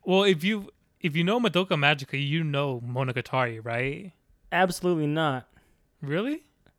Well if you If you know Madoka Magica You know Monogatari right Absolutely not Really